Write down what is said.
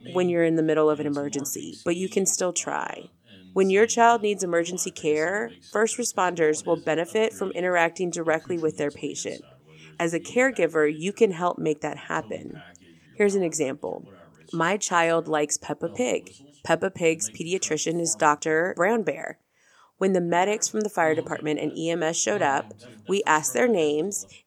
when you're in the middle of an emergency, but you can still try. When your child needs emergency care, first responders will benefit from interacting directly with their patient. As a caregiver, you can help make that happen. Here's an example My child likes Peppa Pig. Peppa Pig's pediatrician is Dr. Brown Bear. When the medics from the fire department and EMS showed up, we ask their names